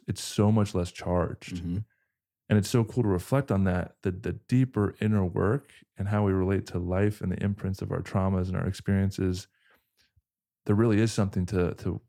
it's so much less charged mm-hmm. and it's so cool to reflect on that that the deeper inner work and how we relate to life and the imprints of our traumas and our experiences there really is something to to